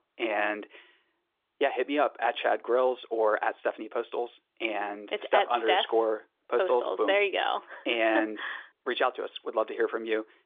And yeah, hit me up at Chad Grills or at Stephanie Postals and stuff underscore. Steph. Postals, Postals. Boom. there you go. and reach out to us. We'd love to hear from you.